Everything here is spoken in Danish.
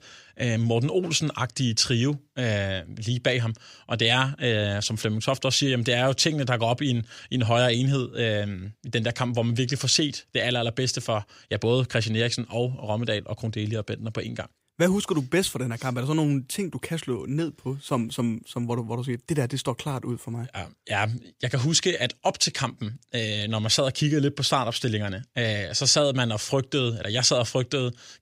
øh, Morten Olsen-agtige trio øh, lige bag ham. Og det er, øh, som Flemming Soft også siger, jamen det er jo tingene, der går op i en, i en højere enhed øh, i den der kamp, hvor man virkelig får set det aller, allerbedste for ja, både Christian Eriksen og, og Rommedal og Kron og Bettner på én gang. Hvad husker du bedst for den her kamp? Er der sådan nogle ting, du kan slå ned på, som, som, som hvor, du, hvor du siger, det der, det står klart ud for mig? Ja, jeg kan huske, at op til kampen, når man sad og kiggede lidt på startopstillingerne, så sad man og frygtede, eller jeg sad og frygtede